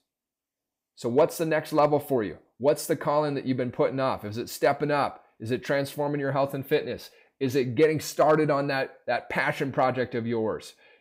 so what's the next level for you what's the calling that you've been putting off is it stepping up is it transforming your health and fitness is it getting started on that that passion project of yours